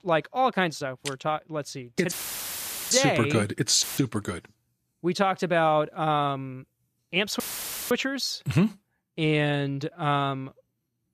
like all kinds of stuff. We're talking, let's see, it's Today, super good. It's super good. We talked about um, amp switchers. Mm-hmm and um